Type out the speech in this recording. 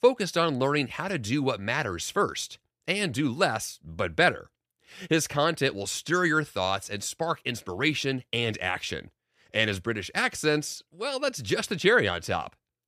on learning how to do what matters first and do less but better. His content will stir your thoughts and spark inspiration and action. And his British accents well, that's just the cherry on top.